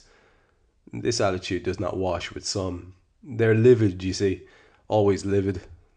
This attitude does not wash with some. They're livid, you see, always livid